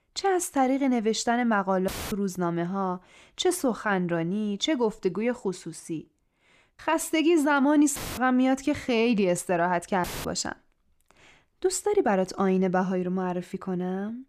چه از طریق نوشتن مقالات تو روزنامه ها، چه سخنرانی، چه گفتگوی خصوصی. خستگی زمانی سراغم میاد که خیلی استراحت کرده باشم. دوست داری برات آین بهایی رو معرفی کنم؟